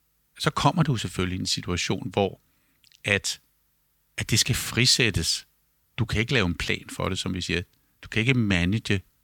så kommer du selvfølgelig i en situation, hvor at, at det skal frisættes. Du kan ikke lave en plan for det, som vi siger. Du kan ikke manage